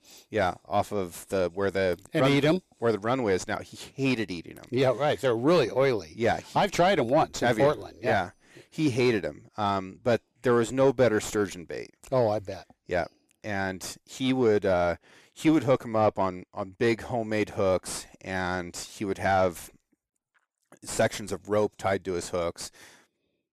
Yeah, off of the where the and run, eat them? where the runway is. Now he hated eating them. Yeah, right. They're really oily. Yeah. He, I've tried them once in Portland. Yeah. yeah. He hated them. Um, but there was no better sturgeon bait. Oh, I bet. Yeah. And he would uh, he would hook him up on, on big homemade hooks and he would have sections of rope tied to his hooks,